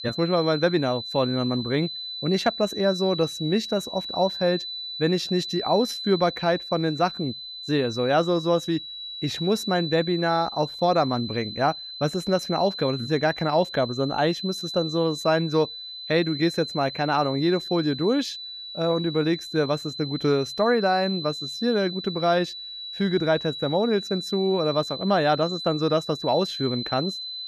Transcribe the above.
ja. jetzt muss ich mal über mein Webinar nach Vordermann bringen. Und ich habe das eher so, dass mich das oft aufhält, wenn ich nicht die Ausführbarkeit von den Sachen sehe. So ja so sowas wie ich muss mein Webinar auf Vordermann bringen, ja was ist denn das für eine Aufgabe? Das ist ja gar keine Aufgabe, sondern eigentlich müsste es dann so sein so hey du gehst jetzt mal keine Ahnung jede Folie durch. Und überlegst dir, was ist eine gute Storyline? Was ist hier der gute Bereich? Füge drei Testimonials hinzu oder was auch immer. Ja, das ist dann so das, was du ausführen kannst.